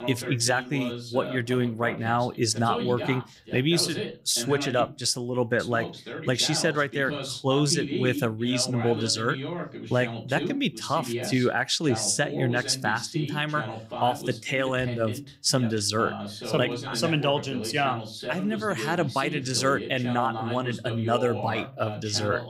if exactly what you're doing right now is not working, maybe you should switch it up just a little bit like like she said right there close it with a reasonable dessert. Like that can be tough to actually set your next fasting timer off the tail end of some dessert. Some, like some I- indulgence, yeah. I've never had a bite of dessert and not wanted another bite of dessert,